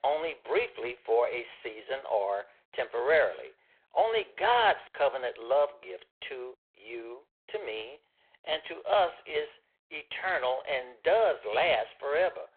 only briefly for a season or temporarily. Only God's covenant love gift to you, to me, and to us is eternal and does last forever.